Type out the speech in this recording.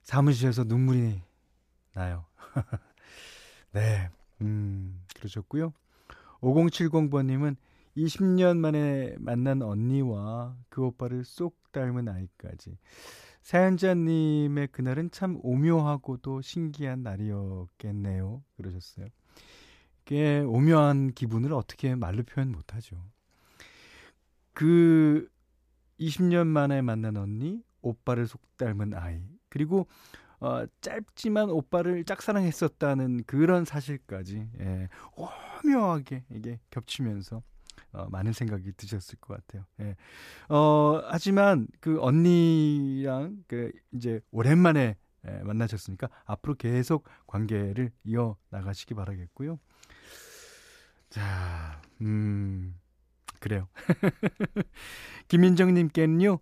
사무실에서 눈물이 나요. 네. 음, 들으셨고요. 5070번 님은 20년 만에 만난 언니와 그 오빠를 쏙 닮은 아이까지 사연자님의 그날은 참 오묘하고도 신기한 날이었겠네요. 그러셨어요. 그 오묘한 기분을 어떻게 말로 표현 못하죠. 그 20년 만에 만난 언니, 오빠를 속 닮은 아이, 그리고 어, 짧지만 오빠를 짝사랑했었다는 그런 사실까지 예, 오묘하게 이게 겹치면서. 어, 많은 생각이 드셨을 것 같아요. 예. 어, 하지만, 그 언니랑 그 이제 오랜만에 예, 만나셨으니까 앞으로 계속 관계를 이어 나가시기 바라겠고요. 자, 음, 그래요. 김인정님께는요,